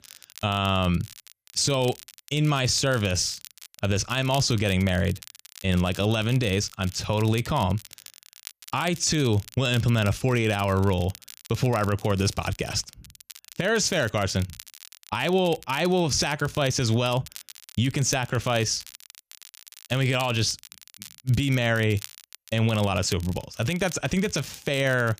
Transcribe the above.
Um, so in my service. Of this i'm also getting married in like 11 days i'm totally calm i too will implement a 48 hour rule before i record this podcast fair is fair carson i will i will sacrifice as well you can sacrifice and we can all just be merry and win a lot of super bowls i think that's i think that's a fair